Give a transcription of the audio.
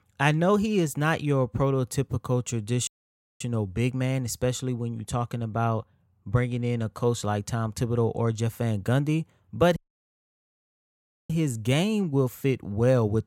I know he is not your prototypical traditional big man, especially when you're talking about bringing in a coach like Tom Thibodeau or Jeff Van Gundy, but his game will fit well